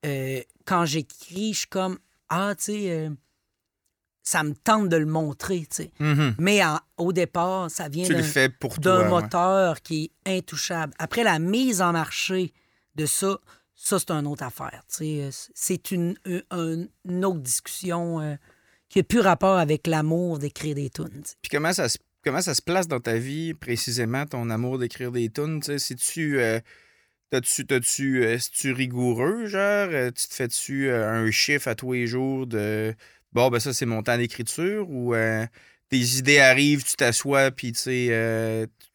quand j'écris je suis comme ah tu sais euh, ça me tente de le montrer. Tu sais. mm-hmm. Mais en, au départ, ça vient tu d'un, fait pour d'un toi, moteur ouais. qui est intouchable. Après la mise en marché de ça, ça, c'est une autre affaire. Tu sais. C'est une, une autre discussion euh, qui n'a plus rapport avec l'amour d'écrire des tunes. Tu sais. Puis comment ça, comment ça se place dans ta vie, précisément, ton amour d'écrire des tunes? tu ce que tu es rigoureux? Genre? Tu te fais-tu un chiffre à tous les jours de. Bon, ben ça, c'est mon temps d'écriture, où euh, des idées arrivent, tu t'assois, puis euh,